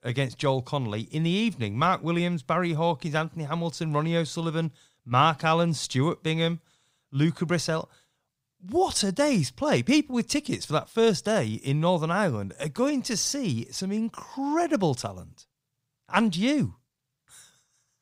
against Joel Connolly. In the evening, Mark Williams, Barry Hawkins, Anthony Hamilton, Ronnie O'Sullivan, Mark Allen, Stuart Bingham, Luca Brissell. What a day's play! People with tickets for that first day in Northern Ireland are going to see some incredible talent, and you.